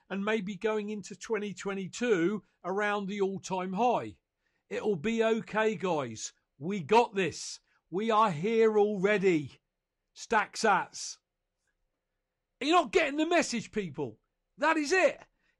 and maybe going into 2022 around the all-time high it'll be okay guys we got this we are here already stack sats you're not getting the message people that is it